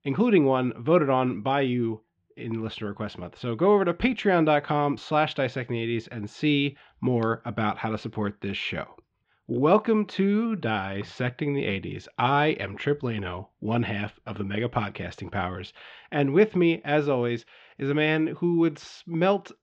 including one voted on by you in Listener Request Month. So go over to patreon.com slash dissecting the 80s and see more about how to support this show. Welcome to dissecting the 80s. I am Trip Lano, one half of the mega podcasting powers. And with me, as always, is a man who would melt